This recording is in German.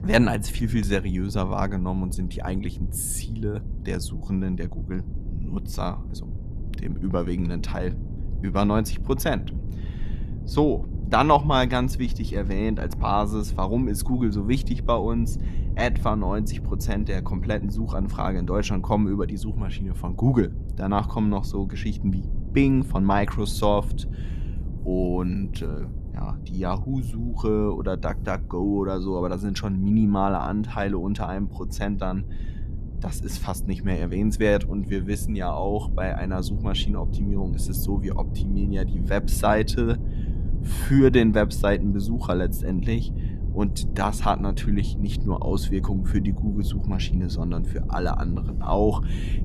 werden als viel viel seriöser wahrgenommen und sind die eigentlichen Ziele der Suchenden der Google Nutzer, also dem überwiegenden Teil über 90% Prozent. So dann noch mal ganz wichtig erwähnt als Basis, warum ist Google so wichtig bei uns? Etwa 90% der kompletten Suchanfrage in Deutschland kommen über die Suchmaschine von Google. Danach kommen noch so Geschichten wie Bing von Microsoft und äh, ja, die Yahoo-Suche oder DuckDuckGo oder so, aber da sind schon minimale Anteile unter einem Prozent dann. Das ist fast nicht mehr erwähnenswert und wir wissen ja auch, bei einer Suchmaschinenoptimierung ist es so, wir optimieren ja die Webseite für den Webseitenbesucher letztendlich. Und das hat natürlich nicht nur Auswirkungen für die Google-Suchmaschine, sondern für alle anderen auch.